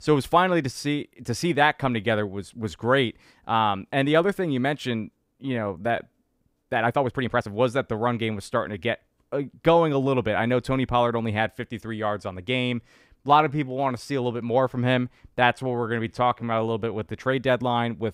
So it was finally to see to see that come together was was great. Um, and the other thing you mentioned, you know that that I thought was pretty impressive was that the run game was starting to get going a little bit. I know Tony Pollard only had 53 yards on the game. A lot of people want to see a little bit more from him. That's what we're going to be talking about a little bit with the trade deadline,